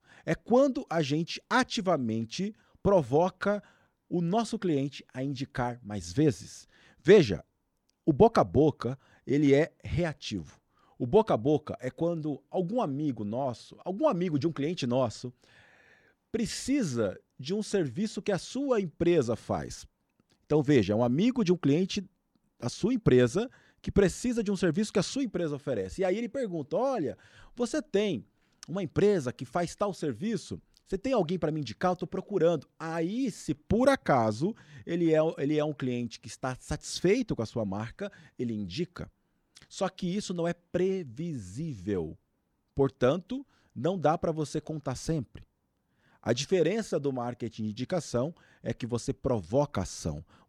É quando a gente ativamente provoca o nosso cliente a indicar mais vezes. Veja, o boca a boca, ele é reativo. O boca a boca é quando algum amigo nosso, algum amigo de um cliente nosso, precisa de um serviço que a sua empresa faz. Então, veja, um amigo de um cliente da sua empresa que precisa de um serviço que a sua empresa oferece. E aí ele pergunta, olha, você tem uma empresa que faz tal serviço? Você tem alguém para me indicar? Estou procurando. Aí, se por acaso, ele é, ele é um cliente que está satisfeito com a sua marca, ele indica. Só que isso não é previsível. Portanto, não dá para você contar sempre. A diferença do marketing de indicação é que você provoca ação.